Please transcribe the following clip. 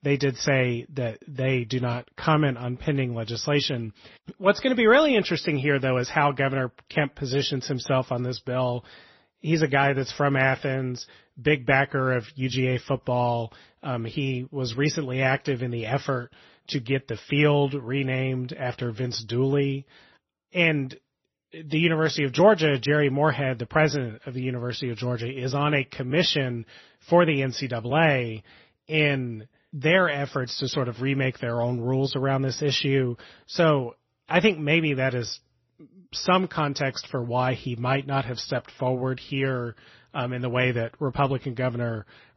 they did say that they do not comment on pending legislation what's going to be really interesting here though is how governor kemp positions himself on this bill he's a guy that's from athens big backer of uga football um, he was recently active in the effort to get the field renamed after Vince Dooley. And the University of Georgia, Jerry Moorhead, the president of the University of Georgia, is on a commission for the NCAA in their efforts to sort of remake their own rules around this issue. So I think maybe that is. Some context for why he might not have stepped forward here um, in the way that Republican Governor